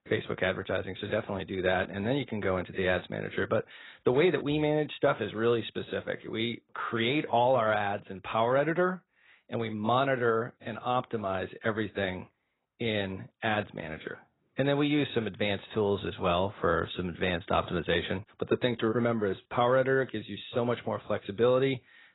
Facebook advertising. So definitely do that, and then you can go into the Ads Manager. But the way that we manage stuff is really specific. We create all our ads in Power Editor, and we monitor and optimize everything in Ads Manager and then we use some advanced tools as well for some advanced optimization but the thing to remember is power editor gives you so much more flexibility